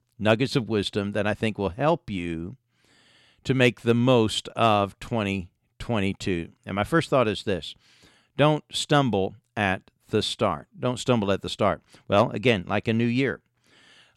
nuggets of wisdom that I think will help you to make the most of 2022. And my first thought is this. Don't stumble at the start. Don't stumble at the start. Well, again, like a new year.